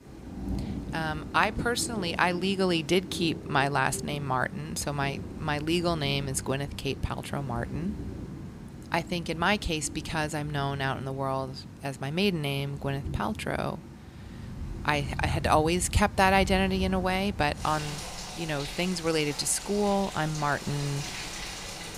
Um, I personally, I legally did keep my last name Martin, so my, my legal name is Gwyneth Kate Paltrow Martin. I think in my case, because I'm known out in the world as my maiden name, Gwyneth Paltrow, I, I had always kept that identity in a way, but on, you know things related to school, I'm Martin. Um,